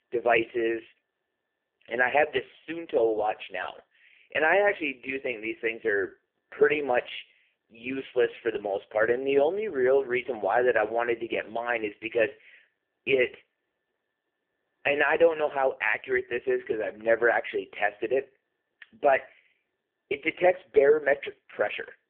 devices. And I have this Sunto watch now, and I actually do think these things are pretty much useless for the most part. And the only real reason why that I wanted to get mine is because it, and I don't know how accurate this is because I've never actually tested it, but it detects barometric pressure.